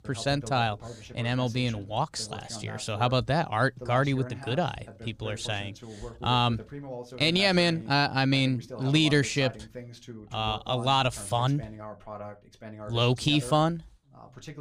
percentile In MLB in walks Last year So how about that Art Guardi with the good eye People are saying Um and yeah, man. Uh, I mean, leadership. Uh, a lot of fun. Low key fun.